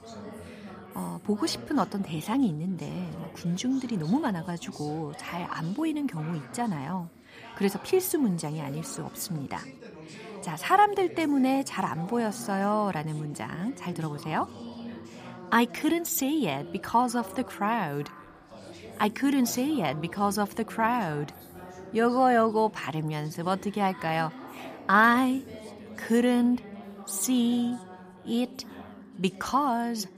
어, 보고 싶은 어떤 대상이 있는데 막 군중들이 너무 많아가지고 잘안 보이는 경우 있잖아요 그래서 필수 문장이 아닐 수 없습니다 자 사람들 때문에 잘안 보였어요 라는 문장 잘 들어보세요 I couldn't see it because of the crowd. I couldn't see it because of the crowd. 요거 요거 발음 연습 어떻게 할까요? I couldn't see it